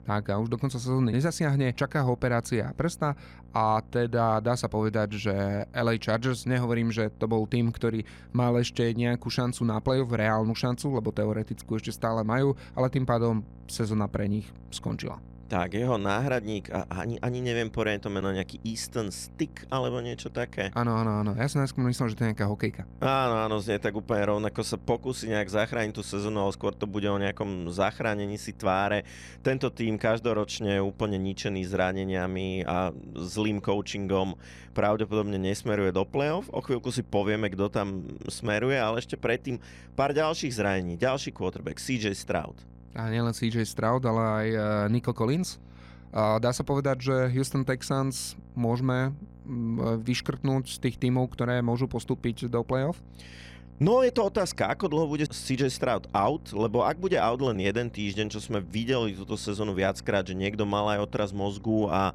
tak a už do konca sezóny nezasiahne, čaká ho operácia a prsta a teda dá sa povedať, že LA Chargers, nehovorím, že to bol tým, ktorý mal ešte nejakú šancu na play reálnu šancu, lebo teoretickú ešte stále majú, ale tým pádom sezóna pre nich skončila. Tak, jeho náhradník, a ani, ani neviem poriadne to meno, nejaký Eastern Stick alebo niečo také. Áno, áno, áno. Ja som neskôr myslel, že to je nejaká hokejka. Áno, áno, znie tak úplne rovnako sa pokusí nejak zachrániť tú sezónu, ale skôr to bude o nejakom zachránení si tváre. Tento tým každoročne úplne ničený zraneniami a zlým coachingom pravdepodobne nesmeruje do play-off. O chvíľku si povieme, kto tam smeruje, ale ešte predtým pár ďalších zranení. Ďalší quarterback, CJ Stroud a nielen CJ Stroud, ale aj Nico Collins. dá sa povedať, že Houston Texans môžeme vyškrtnúť z tých tímov, ktoré môžu postúpiť do playoff? No je to otázka, ako dlho bude CJ Stroud out, lebo ak bude out len jeden týždeň, čo sme videli v túto sezónu viackrát, že niekto mal aj otraz mozgu a